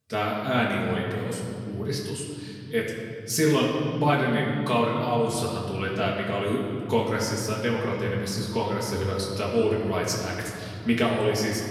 tämä äänioikeusuudistus. Et silloin Bidenin kauden alussahan tuli tämä, mikä oli h- kongressissa, missä kongressi hyväksyi tämä Voting Rights Act, mikä oli siis